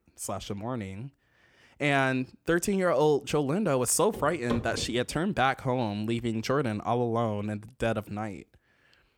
slash the morning, and thirteen-year-old JoLinda was so frightened that she had turned back home, leaving Jordan all alone in the dead of night.